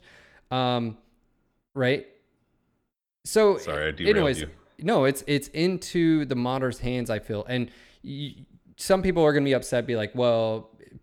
Um, right. So sorry. I. No, it's it's into the modders' hands. I feel, and you, some people are going to be upset, be like, "Well,